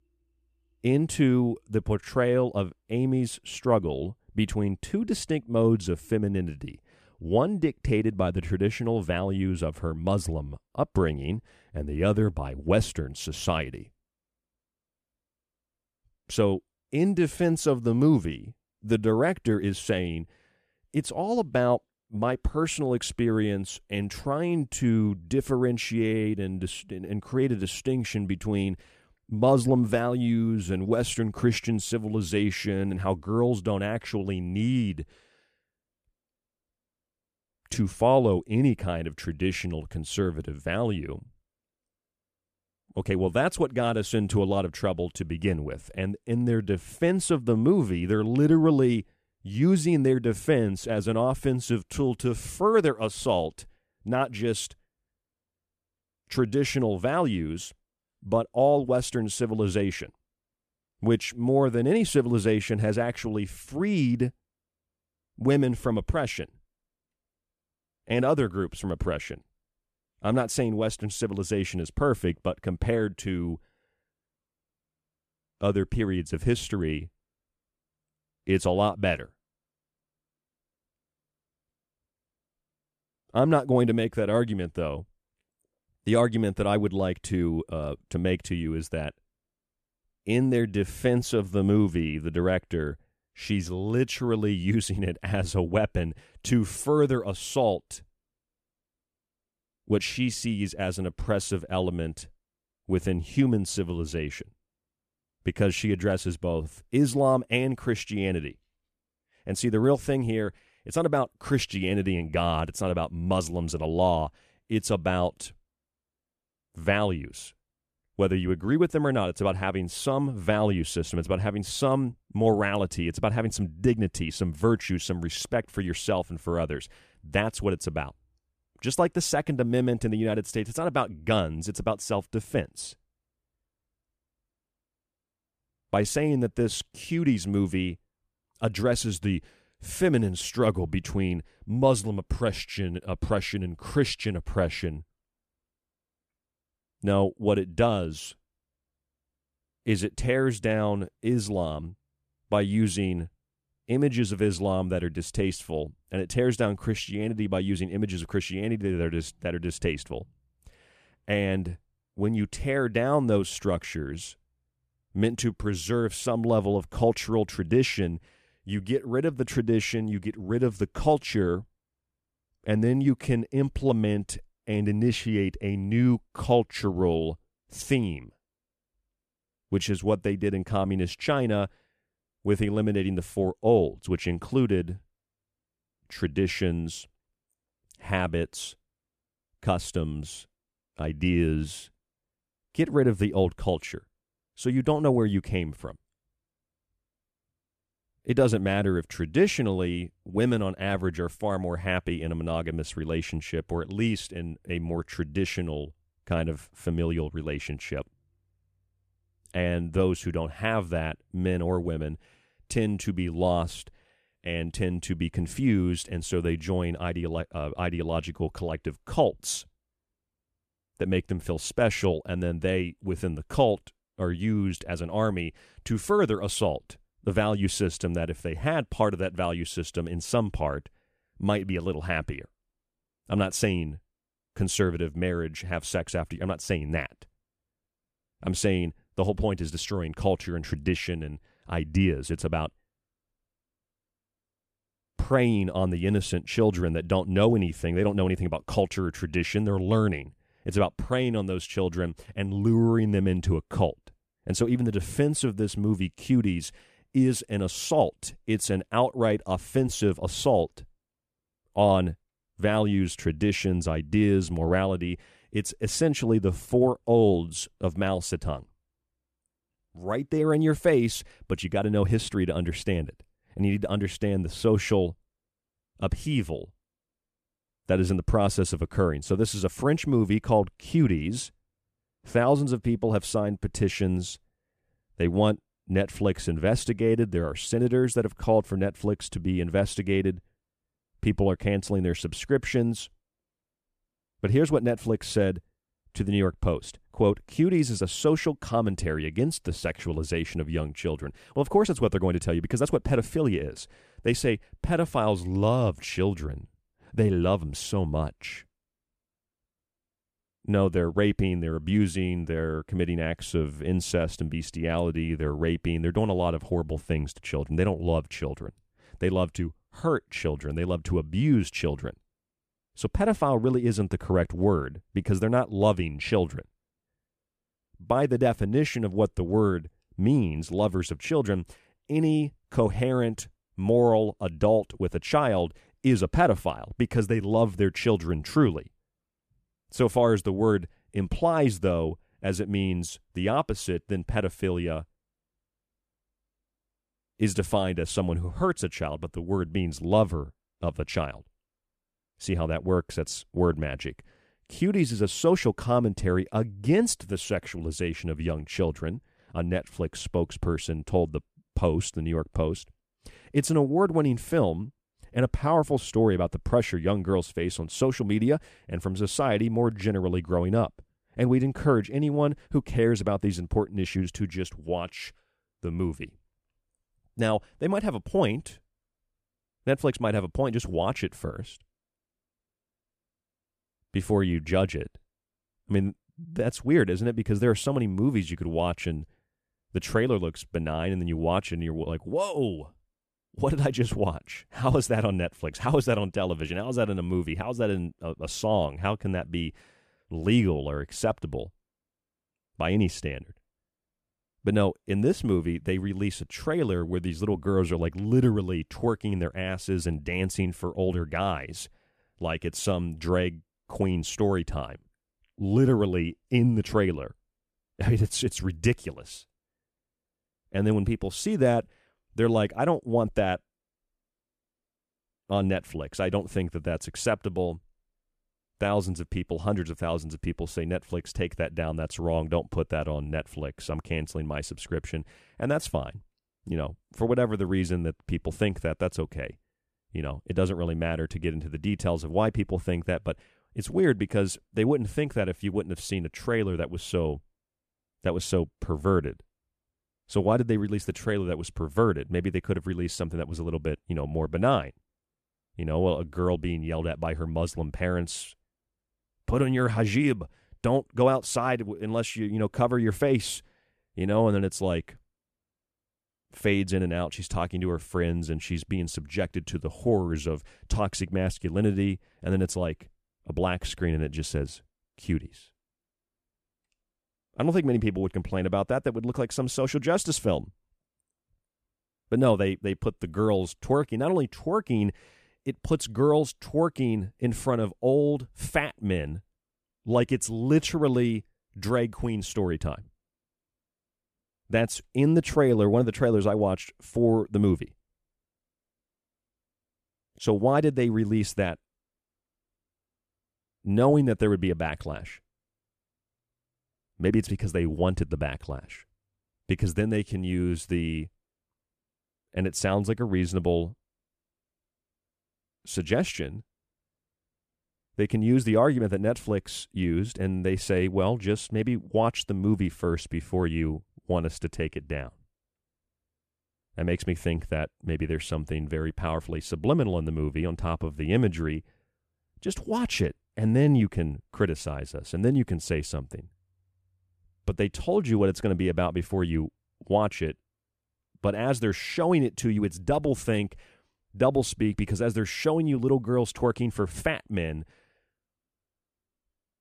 into the portrayal of Amy's struggle between two distinct modes of femininity, one dictated by the traditional values of her Muslim upbringing, and the other by Western society. So, in defense of the movie, the director is saying it's all about my personal experience and trying to differentiate and dis- and create a distinction between muslim values and western christian civilization and how girls don't actually need to follow any kind of traditional conservative value okay well that's what got us into a lot of trouble to begin with and in their defense of the movie they're literally Using their defense as an offensive tool to further assault not just traditional values, but all Western civilization, which more than any civilization has actually freed women from oppression and other groups from oppression. I'm not saying Western civilization is perfect, but compared to other periods of history, it's a lot better. I'm not going to make that argument, though. The argument that I would like to, uh, to make to you is that in their defense of the movie, the director, she's literally using it as a weapon to further assault what she sees as an oppressive element within human civilization. Because she addresses both Islam and Christianity. And see, the real thing here, it's not about Christianity and God. It's not about Muslims and Allah. It's about values. Whether you agree with them or not, it's about having some value system. It's about having some morality. It's about having some dignity, some virtue, some respect for yourself and for others. That's what it's about. Just like the Second Amendment in the United States, it's not about guns, it's about self defense by saying that this cutie's movie addresses the feminine struggle between muslim oppression oppression and christian oppression now what it does is it tears down islam by using images of islam that are distasteful and it tears down christianity by using images of christianity that are dis- that are distasteful and when you tear down those structures Meant to preserve some level of cultural tradition, you get rid of the tradition, you get rid of the culture, and then you can implement and initiate a new cultural theme, which is what they did in communist China with eliminating the four olds, which included traditions, habits, customs, ideas. Get rid of the old culture. So, you don't know where you came from. It doesn't matter if traditionally, women on average are far more happy in a monogamous relationship or at least in a more traditional kind of familial relationship. And those who don't have that, men or women, tend to be lost and tend to be confused. And so they join ideolo- uh, ideological collective cults that make them feel special. And then they, within the cult, are used as an army to further assault the value system that if they had part of that value system in some part might be a little happier i'm not saying conservative marriage have sex after i'm not saying that i'm saying the whole point is destroying culture and tradition and ideas it's about preying on the innocent children that don't know anything they don't know anything about culture or tradition they're learning it's about preying on those children and luring them into a cult. And so, even the defense of this movie, Cuties, is an assault. It's an outright offensive assault on values, traditions, ideas, morality. It's essentially the four olds of Mao Zedong right there in your face, but you've got to know history to understand it. And you need to understand the social upheaval that is in the process of occurring so this is a french movie called cuties thousands of people have signed petitions they want netflix investigated there are senators that have called for netflix to be investigated people are canceling their subscriptions but here's what netflix said to the new york post quote cuties is a social commentary against the sexualization of young children well of course that's what they're going to tell you because that's what pedophilia is they say pedophiles love children they love them so much no they're raping they're abusing they're committing acts of incest and bestiality they're raping they're doing a lot of horrible things to children they don't love children they love to hurt children they love to abuse children so pedophile really isn't the correct word because they're not loving children by the definition of what the word means lovers of children any coherent moral adult with a child is a pedophile because they love their children truly. So far as the word implies, though, as it means the opposite, then pedophilia is defined as someone who hurts a child, but the word means lover of a child. See how that works? That's word magic. Cuties is a social commentary against the sexualization of young children. A Netflix spokesperson told the post, the New York Post, it's an award-winning film. And a powerful story about the pressure young girls face on social media and from society more generally growing up. And we'd encourage anyone who cares about these important issues to just watch the movie. Now, they might have a point. Netflix might have a point. Just watch it first before you judge it. I mean, that's weird, isn't it? Because there are so many movies you could watch and the trailer looks benign, and then you watch it and you're like, whoa! What did I just watch? How is that on Netflix? How is that on television? How is that in a movie? How is that in a, a song? How can that be legal or acceptable by any standard? But no, in this movie, they release a trailer where these little girls are like literally twerking their asses and dancing for older guys, like it's some drag queen story time. Literally in the trailer. I mean, it's, it's ridiculous. And then when people see that they're like i don't want that on netflix i don't think that that's acceptable thousands of people hundreds of thousands of people say netflix take that down that's wrong don't put that on netflix i'm canceling my subscription and that's fine you know for whatever the reason that people think that that's okay you know it doesn't really matter to get into the details of why people think that but it's weird because they wouldn't think that if you wouldn't have seen a trailer that was so that was so perverted so why did they release the trailer that was perverted maybe they could have released something that was a little bit you know more benign you know a girl being yelled at by her muslim parents put on your hajib. don't go outside unless you you know cover your face you know and then it's like fades in and out she's talking to her friends and she's being subjected to the horrors of toxic masculinity and then it's like a black screen and it just says cuties I don't think many people would complain about that that would look like some social justice film. But no, they they put the girls twerking, not only twerking, it puts girls twerking in front of old fat men like it's literally drag queen story time. That's in the trailer, one of the trailers I watched for the movie. So why did they release that knowing that there would be a backlash? maybe it's because they wanted the backlash because then they can use the and it sounds like a reasonable suggestion they can use the argument that netflix used and they say well just maybe watch the movie first before you want us to take it down that makes me think that maybe there's something very powerfully subliminal in the movie on top of the imagery just watch it and then you can criticize us and then you can say something but they told you what it's going to be about before you watch it. But as they're showing it to you, it's double think, double speak, because as they're showing you little girls twerking for fat men,